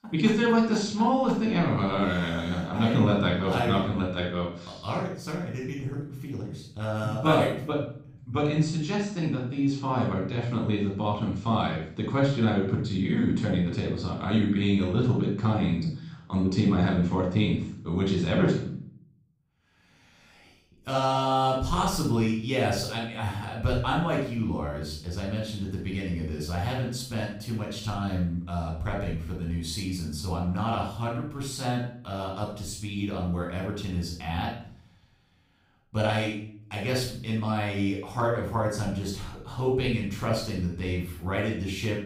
because they're like the smallest thing ever. I'm not going to let that go. Okay. I'm not going to let that go. All right. Sorry. I didn't mean to hurt your feelers. Uh, but, all right. but, but in suggesting that these five are definitely the bottom five, the question I would put to you turning the tables on are you being a little bit kind on the team I have in 14th, which is Everton? uh possibly yes I, mean, I but i'm like you Lars as i mentioned at the beginning of this i haven't spent too much time uh, prepping for the new season so i'm not 100% uh, up to speed on where everton is at but i i guess in my heart of hearts i'm just h- hoping and trusting that they've righted the ship